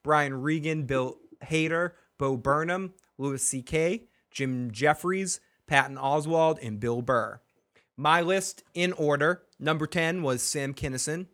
Brian Regan, Bill Hader, Bo Burnham, Louis C.K., Jim Jeffries, Patton Oswald, and Bill Burr. My list in order number 10 was Sam Kinnison,